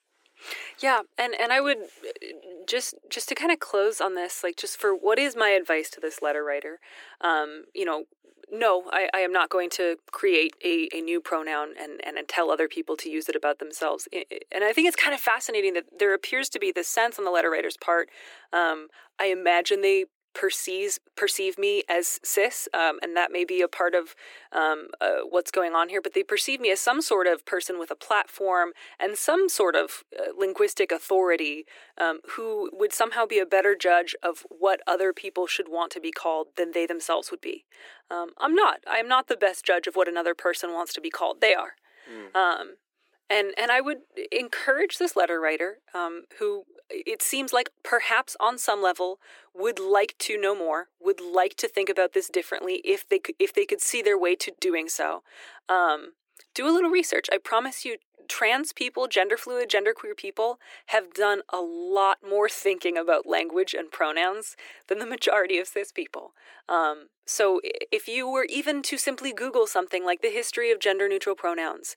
Yeah, and and I would just just to kind of close on this, like just for what is my advice to this letter writer? Um, you know, no, I, I am not going to create a, a new pronoun and, and and tell other people to use it about themselves. And I think it's kind of fascinating that there appears to be this sense on the letter writer's part. Um, I imagine they. Perceives perceive me as cis, um, and that may be a part of um, uh, what's going on here. But they perceive me as some sort of person with a platform and some sort of uh, linguistic authority um, who would somehow be a better judge of what other people should want to be called than they themselves would be. Um, I'm not. I am not the best judge of what another person wants to be called. They are. Mm. Um, and and I would encourage this letter writer, um, who it seems like perhaps on some level would like to know more, would like to think about this differently, if they if they could see their way to doing so. Um, do a little research. I promise you trans people, gender fluid, gender queer people have done a lot more thinking about language and pronouns than the majority of cis people. Um, so if you were even to simply Google something like the history of gender neutral pronouns